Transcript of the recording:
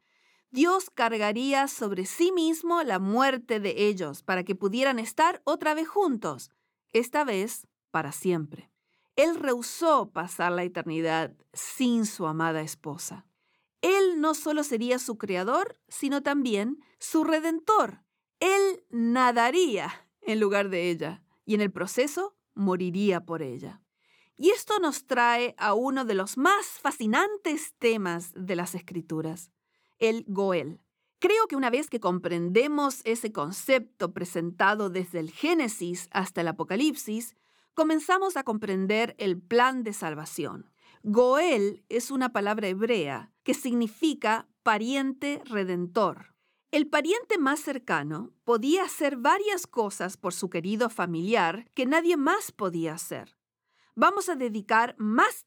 Dios cargaría sobre sí mismo la muerte de ellos, para que pudieran estar otra vez juntos, esta vez para siempre. Él rehusó pasar la eternidad sin su amada esposa. Él no solo sería su creador, sino también su redentor. Él nadaría en lugar de ella y en el proceso moriría por ella. Y esto nos trae a uno de los más fascinantes temas de las escrituras, el Goel. Creo que una vez que comprendemos ese concepto presentado desde el Génesis hasta el Apocalipsis, comenzamos a comprender el plan de salvación. Goel es una palabra hebrea que significa pariente redentor. El pariente más cercano podía hacer varias cosas por su querido familiar que nadie más podía hacer. Vamos a dedicar más